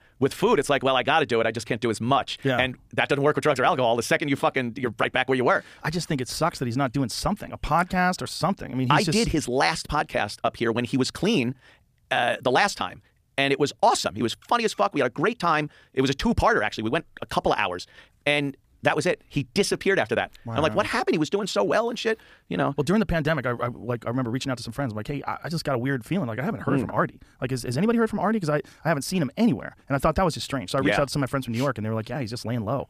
with food. It's like, well, I got to do it. I just can't do as much. Yeah, and. That doesn't work with drugs or alcohol. The second you fucking, you're right back where you were. I just think it sucks that he's not doing something, a podcast or something. I mean, he's. I just... did his last podcast up here when he was clean uh, the last time, and it was awesome. He was funny as fuck. We had a great time. It was a two parter, actually. We went a couple of hours, and that was it. He disappeared after that. Wow. I'm like, what happened? He was doing so well and shit. You know. Well, during the pandemic, I, I like I remember reaching out to some friends. I'm like, "Hey, I, I just got a weird feeling. Like, I haven't heard mm. from Artie. Like, is, is anybody heard from Artie? Because I, I haven't seen him anywhere, and I thought that was just strange. So I reached yeah. out to some of my friends from New York, and they were like, "Yeah, he's just laying low.